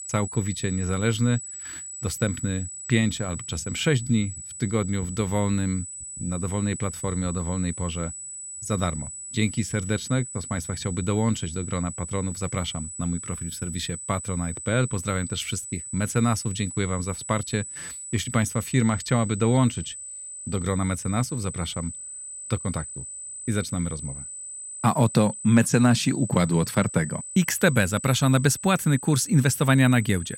całkowicie niezależny. Dostępny 5 albo czasem 6 dni w tygodniu w dowolnym. Na dowolnej platformie o dowolnej porze, za darmo. Dzięki serdeczne. Kto z Państwa chciałby dołączyć do grona patronów, zapraszam na mój profil w serwisie patronite.pl. Pozdrawiam też wszystkich mecenasów. Dziękuję Wam za wsparcie. Jeśli Państwa firma chciałaby dołączyć do grona mecenasów, zapraszam do kontaktu i zaczynamy rozmowę. A oto mecenasi Układu Otwartego. XTB zaprasza na bezpłatny kurs inwestowania na giełdzie.